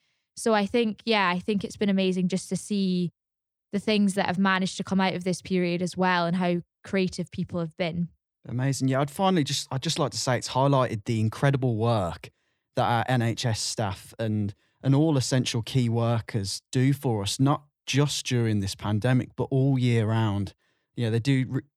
so i think yeah i think it's been amazing just to see the things that have managed to come out of this period as well and how creative people have been Amazing, yeah. I'd finally just, I'd just like to say, it's highlighted the incredible work that our NHS staff and and all essential key workers do for us, not just during this pandemic, but all year round. Yeah, you know, they do,